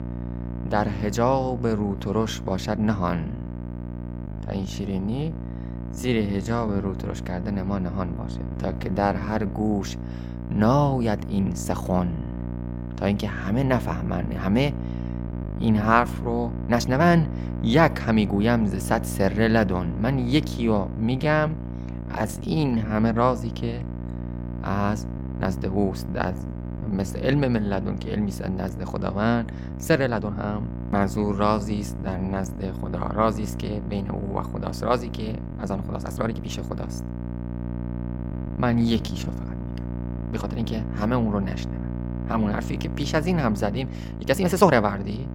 در هجاب روترش باشد نهان تا این شیرینی زیر هجاب روترش کردن ما نهان باشه تا که در هر گوش ناید این سخن تا اینکه همه نفهمن همه این حرف رو نشنون یک همیگویم گویم ز صد سره لدون من یکی رو میگم از این همه رازی که از نزد اوست دز... مثل علم من لدون که علمی از نزد خداوند سر لدون هم منظور رازی است در نزد خدا رازی است که بین او و خداست رازی که از آن خداست اسراری که پیش خداست من یکیشو فقط میگم به خاطر اینکه همه اون رو نشنوند همون حرفی که پیش از این هم زدیم یک کسی مثل سهره وردی